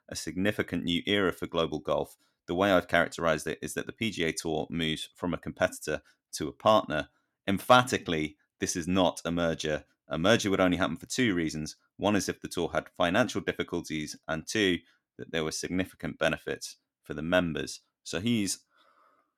a significant new era for global golf the way I've characterized it is that the PGA tour moves from a competitor to a partner emphatically this is not a merger a merger would only happen for two reasons one is if the tour had financial difficulties and two that there were significant benefits for the members so he's